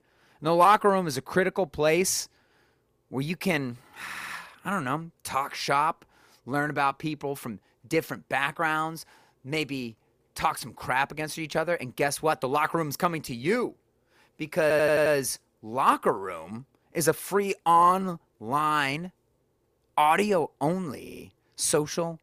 And the locker room is a critical place where you can, I don't know, talk shop, learn about people from different backgrounds, maybe talk some crap against each other. And guess what? The locker room is coming to you because Locker Room is a free online, audio only social